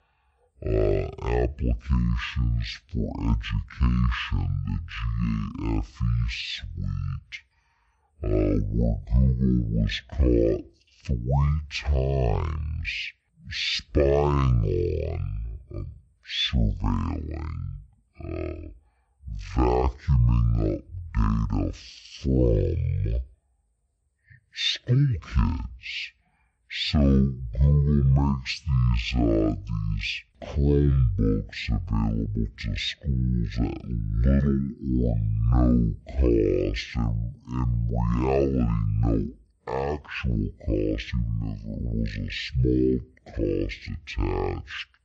Uh, applications for education, the GAFE suite, uh, where Google was caught three times spying on, uh, surveilling, uh, vacuuming up data from school kids. So Google makes these uh, these Chromebooks available to schools at little or no cost. And in reality, no actual cost, even if there was a small cost attached,